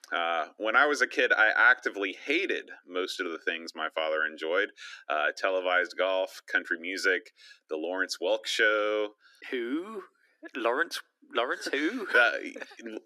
Uh, when I was a kid, I actively hated most of the things my father enjoyed: uh, televised golf, country music, the Lawrence Welk Show. Who Lawrence? lawrence who uh,